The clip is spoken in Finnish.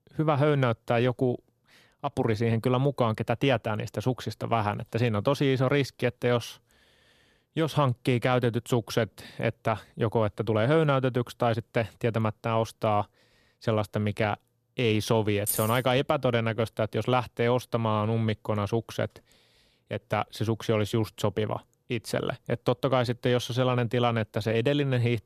hyvä höynnäyttää joku, Apuri siihen kyllä mukaan, ketä tietää niistä suksista vähän. Että siinä on tosi iso riski, että jos, jos hankkii käytetyt sukset, että joko, että tulee höynäytetyksi tai sitten tietämättä ostaa sellaista, mikä ei sovi. Että se on aika epätodennäköistä, että jos lähtee ostamaan ummikkona sukset, että se suksi olisi just sopiva. Itselle. Että totta kai sitten, jos on sellainen tilanne, että se edellinen